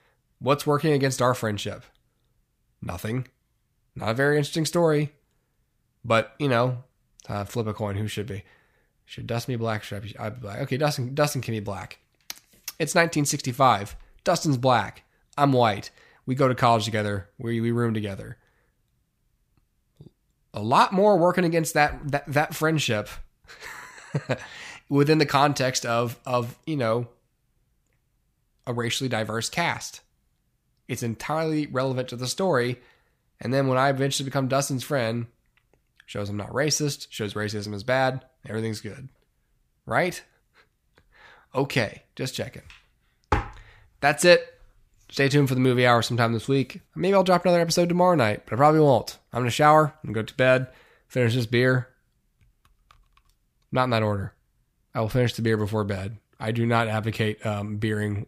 What's working against our friendship? Nothing. Not a very interesting story. But, you know, uh, flip a coin. Who should be? Should Dustin be black? Should I be black? Okay, Dustin Dustin can be black. It's 1965. Dustin's black. I'm white. We go to college together, we, we room together. A lot more working against that that, that friendship. Within the context of of you know a racially diverse cast, it's entirely relevant to the story. And then when I eventually become Dustin's friend, shows I'm not racist. Shows racism is bad. Everything's good, right? Okay, just checking. That's it. Stay tuned for the movie hour sometime this week. Maybe I'll drop another episode tomorrow night, but I probably won't. I'm gonna shower and go to bed. Finish this beer not in that order I will finish the beer before bed I do not advocate um beering